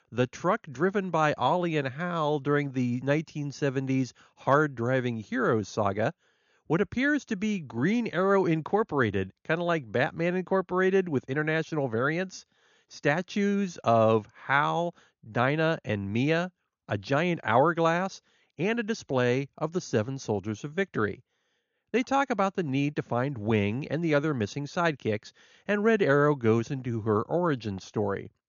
the truck driven by Ollie and Hal during the 1970s Hard Driving Heroes saga, what appears to be Green Arrow Incorporated, kind of like Batman Incorporated with international variants, statues of Hal, Dinah, and Mia, a giant hourglass, and a display of the Seven Soldiers of Victory. They talk about the need to find Wing and the other missing sidekicks, and Red Arrow goes into her origin story.